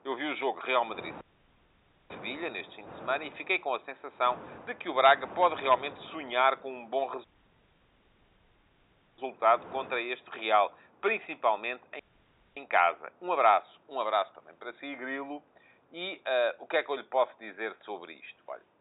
Eu vi o jogo Real Madrid-Sevilla neste fim de semana e fiquei com a sensação de que o Braga pode realmente sonhar com um bom resultado contra este Real, principalmente em casa. Um abraço, um abraço também para si, Grilo. E uh, o que é que eu lhe posso dizer sobre isto? Olha,